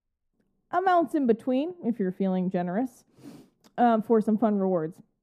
amounts in between if you're feeling generous um, for some fun rewards.